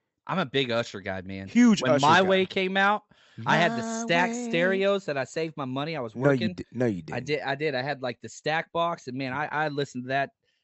I'm a big usher guy, man. Huge. When usher my way guy. came out, my I had the stack stereos that I saved my money. I was working. No, you did. No, you didn't. I did. I did. I had like the stack box and man, I, I listened to that